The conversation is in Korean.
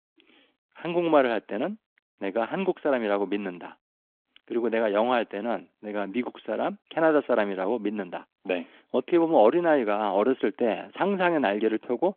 한국말을 할 때는 내가 한국 사람이라고 믿는다. 그리고 내가 영화 할 때는 내가 미국 사람, 캐나다 사람이라고 믿는다. 네. 어떻게 보면 어린 아이가 어렸을 때 상상의 날개를 펴고